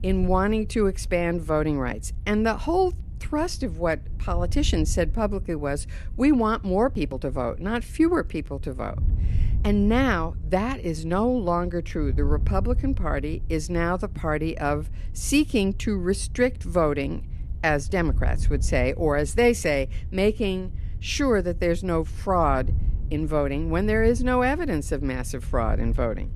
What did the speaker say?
in wanting to expand voting rights. And the whole thrust of what politicians said publicly was we want more people to vote, not fewer people to vote. And now that is no longer true. The Republican Party is now the party of seeking to restrict voting as democrats would say or as they say making sure that there's no fraud in voting when there is no evidence of massive fraud in voting.